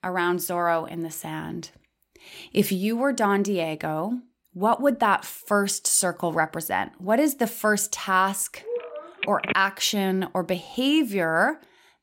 around Zorro in the sand. If you were Don Diego, what would that first circle represent? What is the first task or action or behavior